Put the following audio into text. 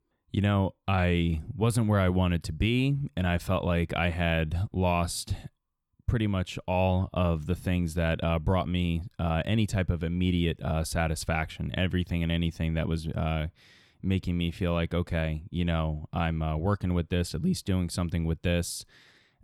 You know, I wasn't where I wanted to be, and I felt like I had lost pretty much all of the things that uh, brought me uh, any type of immediate uh, satisfaction. Everything and anything that was uh, making me feel like, okay, you know, I'm uh, working with this, at least doing something with this,